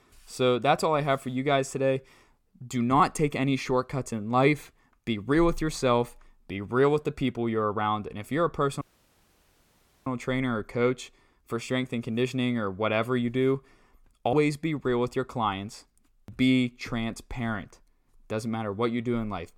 So, that's all I have for you guys today. Do not take any shortcuts in life, be real with yourself. Be real with the people you're around. And if you're a personal trainer or coach for strength and conditioning or whatever you do, always be real with your clients. Be transparent. Doesn't matter what you do in life,